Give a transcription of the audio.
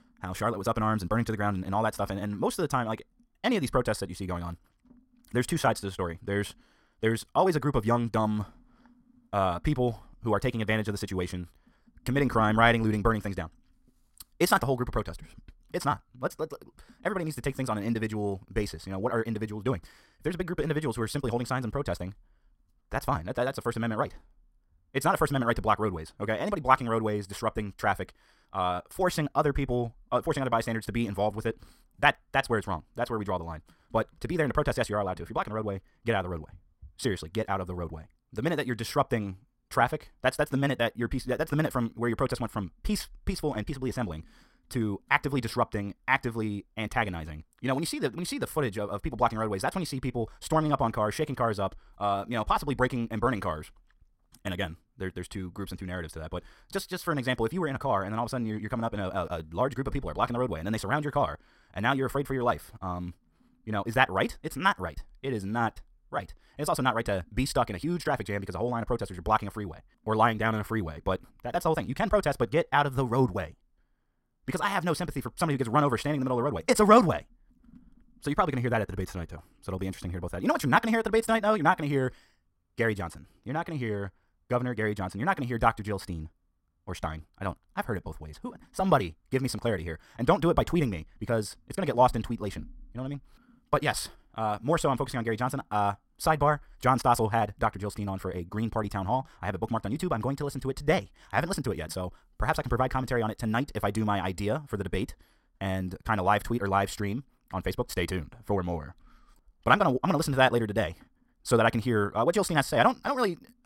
how Charlotte was up in arms and burning to the ground and, and all that stuff and, and most of the time like any of these protests that you see going on there's two sides to the story. There's there's always a group of young, dumb uh, people who are taking advantage of the situation, committing crime, rioting, looting, burning things down. It's not the whole group of protesters. It's not let's, let's, let's everybody needs to take things on an individual basis. you know, what are individuals doing? If there's a big group of individuals who are simply holding signs and protesting, that's fine that, that, That's a First Amendment right. It's not a First Amendment right to block roadways, okay? Anybody blocking roadways, disrupting traffic, uh, forcing other people uh, forcing other bystanders to be involved with it that that's where it's wrong that's where we draw the line but to be there in the protest yes you are allowed to if you're blocking the roadway get out of the roadway seriously get out of the roadway the minute that you're disrupting traffic that's, that's the minute that your that, that's the minute from where your protest went from peace, peaceful and peaceably assembling to actively disrupting actively antagonizing you know, when you see the, when you see the footage of, of people blocking roadways, that's when you see people storming up on cars, shaking cars up, uh, you know, possibly breaking and burning cars. And again, there, there's two groups and two narratives to that. But just, just for an example, if you were in a car and then all of a sudden you're, you're coming up and a, a, a large group of people are blocking the roadway and then they surround your car and now you're afraid for your life, um, you know, is that right? It's not right. It is not right. And it's also not right to be stuck in a huge traffic jam because a whole line of protesters are blocking a freeway or lying down in a freeway. But that that's the whole thing. You can protest, but get out of the roadway. Because I have no sympathy for somebody who gets run over standing in the middle of the roadway. It's a roadway. So you're probably going to hear that at the debates tonight, too. So it'll be interesting to hear both that. You know what you're not going to hear at the debates tonight, though? You're not going to hear. Gary Johnson. You're not gonna hear Governor Gary Johnson. You're not gonna hear Doctor Jill Steen or Stein. I don't. I've heard it both ways. Who? Somebody, give me some clarity here, and don't do it by tweeting me because it's gonna get lost in tweetlation. You know what I mean? But yes, uh, more so, I'm focusing on Gary Johnson. Uh, sidebar. John Stossel had Dr. Jill Stein on for a Green Party town hall. I have it bookmarked on YouTube. I'm going to listen to it today. I haven't listened to it yet, so perhaps I can provide commentary on it tonight if I do my idea for the debate and kind of live tweet or live stream on Facebook. Stay tuned for more. But I'm gonna I'm gonna listen to that later today, so that I can hear uh, what Jill Stein has to say. I don't I don't really.